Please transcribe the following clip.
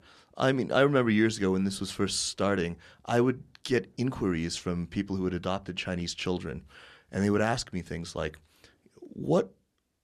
I mean, I remember years ago when this was first starting, I would get inquiries from people who had adopted Chinese children, and they would ask me things like, what